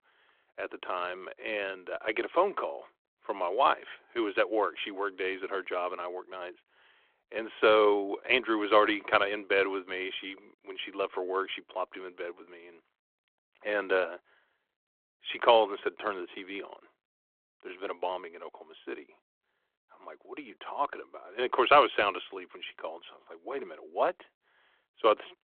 at the time, and I get a phone call from my wife who was at work. She worked days at her job, and I worked nights, and so Andrew was already kind of in bed with me. She when she left for work, she plopped him in bed with me, and and uh, she called and said, "Turn the TV on." There's been a bombing in Oklahoma City. I'm like, what are you talking about? And of course, I was sound asleep when she called. So I was like, wait a minute, what? So I th-